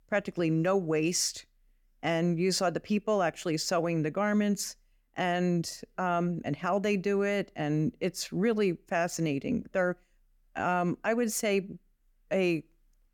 practically no waste and you saw the people actually sewing the garments and, um, and how they do it, and it's really fascinating. they um, I would say a,